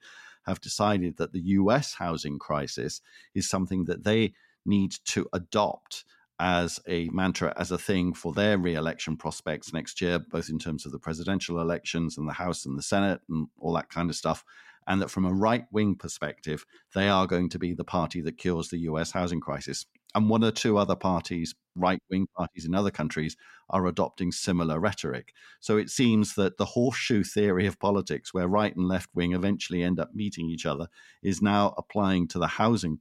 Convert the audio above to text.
have decided that the US housing crisis is something that they need to adopt. As a mantra, as a thing for their re election prospects next year, both in terms of the presidential elections and the House and the Senate and all that kind of stuff. And that from a right wing perspective, they are going to be the party that cures the US housing crisis. And one or two other parties. Right wing parties in other countries are adopting similar rhetoric. So it seems that the horseshoe theory of politics, where right and left wing eventually end up meeting each other, is now applying to the housing